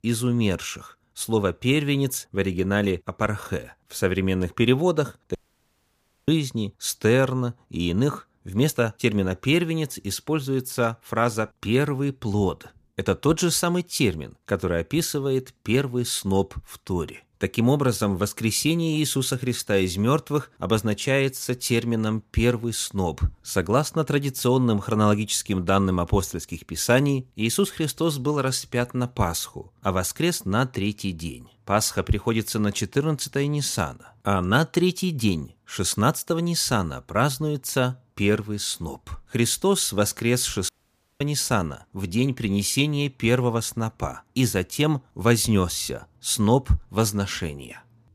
из умерших». Слово «первенец» в оригинале «апархе». В современных переводах, таких «жизни», «стерна» и иных, Вместо термина «первенец» используется фраза «первый плод». Это тот же самый термин, который описывает первый сноб в Торе. Таким образом, воскресение Иисуса Христа из мертвых обозначается термином «первый сноб». Согласно традиционным хронологическим данным апостольских писаний, Иисус Христос был распят на Пасху, а воскрес на третий день. Пасха приходится на 14-е нисана, а на третий день 16-го Ниссана празднуется первый сноп. Христос воскрес 16-го нисана в день принесения первого снопа и затем вознесся сноп возношения.